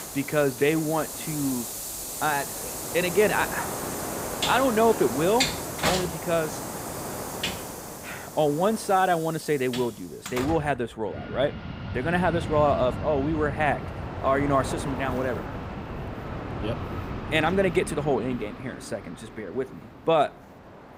because they want to. Uh, and again, I I don't know if it will only because on one side I want to say they will do this, they will have this rollout, right? They're going to have this rollout of oh, we were hacked, or you know, our system's down, whatever. Yep. And I'm going to get to the whole end game here in a second. Just bear with me, but